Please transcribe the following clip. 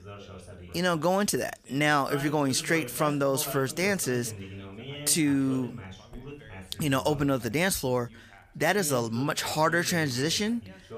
You know, go into that. Now if you're going straight from those first dances to you know open up the dance floor, that is a much harder transition